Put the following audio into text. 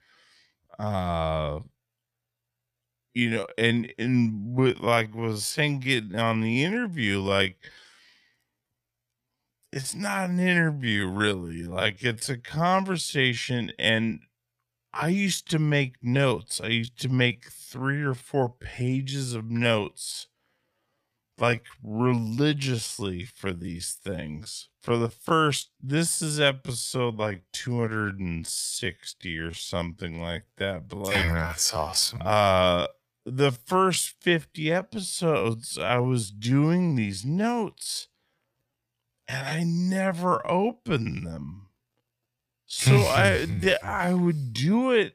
uh, you know, and, and with like was saying getting on the interview, like it's not an interview really, like it's a conversation and I used to make notes. I used to make three or four pages of notes, like religiously for these things for the first, this is episode like 260 or something like that. But like, Dang, that's awesome. Uh, the first 50 episodes I was doing these notes and I never opened them. So I, th- I would do it